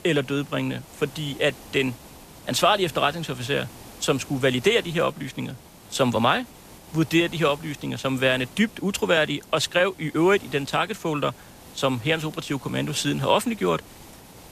eller dødbringende, fordi at den ansvarlige efterretningsofficer, som skulle validere de her oplysninger, som var mig, vurderede de her oplysninger som værende dybt utroværdige, og skrev i øvrigt i den target folder, som herrens operative kommando siden har offentliggjort,